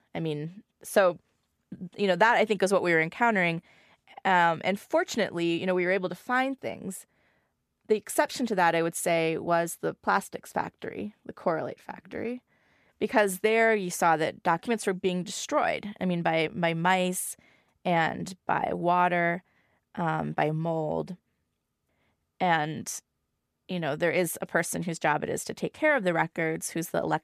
i mean, so, you know, that i think is what we were encountering. Um, and fortunately, you know, we were able to find things the exception to that, i would say, was the plastics factory, the correlate factory. because there you saw that documents were being destroyed. i mean, by, by mice and by water, um, by mold. and, you know, there is a person whose job it is to take care of the records, who's the